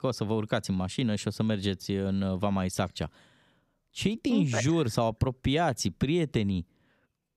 că o să vă urcați în mașină și o să mergeți în Vama Isaccea, cei din păi. jur sau apropiații, prietenii,